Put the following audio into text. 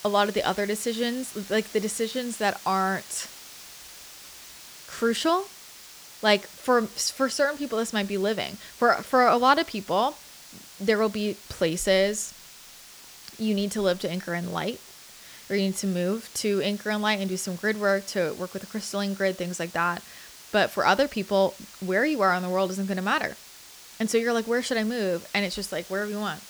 a lot of the other decisions, like the decisions that aren't crucial. like for for certain people this might be living. For for a lot of people, there will be places you need to live to anchor in light or you need to move to anchor in light and do some grid work to work with a crystalline grid, things like that. But for other people, where you are in the world isn't going to matter and so you're like where should i move and it's just like wherever you want